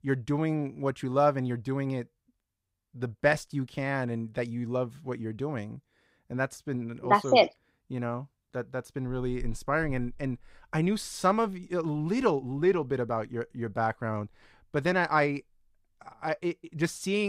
you're doing what you love and you're doing it the best you can, and that you love what you're doing, and that's been also, that's you know, that that's been really inspiring. And and I knew some of a little little bit about your your background, but then I, I, I it, just